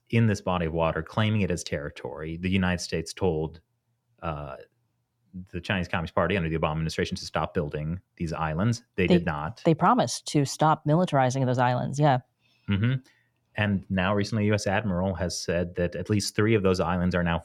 in this body of water claiming it as territory the united states told uh, the chinese communist party under the obama administration to stop building these islands they, they did not they promised to stop militarizing those islands yeah mm-hmm. and now recently us admiral has said that at least three of those islands are now